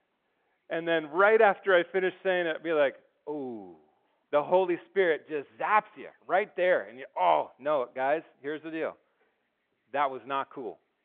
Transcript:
and then right after i finish saying it i'll be like oh the holy spirit just zaps you right there and you oh no guys here's the deal that was not cool